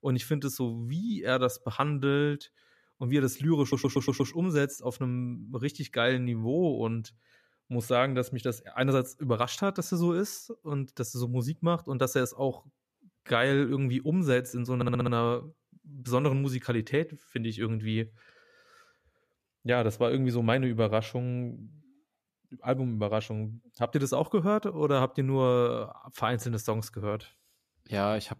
Und ich finde es so, wie er das behandelt und wie er das lyrisch umsetzt auf einem richtig geilen Niveau und muss sagen, dass mich das einerseits überrascht hat, dass er so ist und dass er so Musik macht und dass er es auch geil irgendwie umsetzt in so einer besonderen Musikalität, finde ich irgendwie. Ja, das war irgendwie so meine Überraschung, Albumüberraschung. Habt ihr das auch gehört oder habt ihr nur vereinzelte Songs gehört? Ja, ich